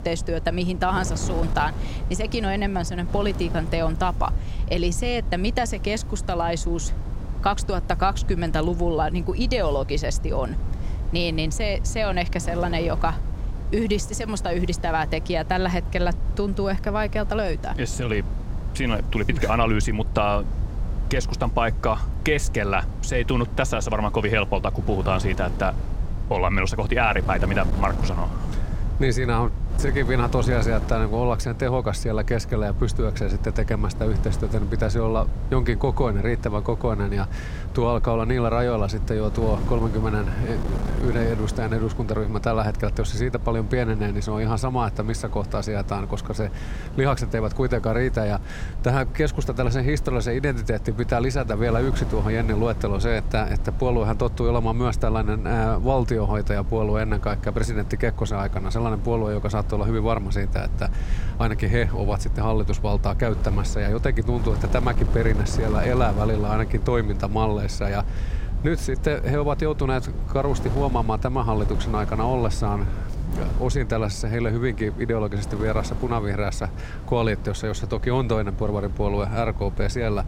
mihin tahansa suuntaan, niin sekin on enemmän semmoinen politiikan teon tapa. Eli se, että mitä se keskustalaisuus 2020-luvulla niinku ideologisesti on, niin, niin se, se on ehkä sellainen, joka yhdisti, semmoista yhdistävää tekijää tällä hetkellä tuntuu ehkä vaikealta löytää. Ja se oli siinä tuli pitkä analyysi, mutta keskustan paikka keskellä, se ei tunnu tässä asiassa varmaan kovin helpolta, kun puhutaan siitä, että ollaan menossa kohti ääripäitä, mitä Markku sanoo. Niin siinä on Sekin vinha tosiasia, että ollakseen tehokas siellä keskellä ja pystyäkseen sitten tekemään sitä yhteistyötä, niin pitäisi olla jonkin kokoinen, riittävän kokoinen. Ja tuo alkaa olla niillä rajoilla sitten jo tuo 30 yhden edustajan eduskuntaryhmä tällä hetkellä. Että jos se siitä paljon pienenee, niin se on ihan sama, että missä kohtaa on, koska se lihakset eivät kuitenkaan riitä. Ja tähän keskustan tällaisen historiallisen identiteettiin pitää lisätä vielä yksi tuohon ennen luetteloon se, että, että puoluehan tottuu olemaan myös tällainen puolue ennen kaikkea presidentti Kekkosen aikana. Sellainen puolue, joka saa tolla olla hyvin varma siitä, että ainakin he ovat sitten hallitusvaltaa käyttämässä. Ja jotenkin tuntuu, että tämäkin perinne siellä elää välillä ainakin toimintamalleissa. Ja nyt sitten he ovat joutuneet karusti huomaamaan tämän hallituksen aikana ollessaan osin tällaisessa heille hyvinkin ideologisesti vierassa punavihreässä koalitiossa, jossa toki on toinen puolue RKP siellä,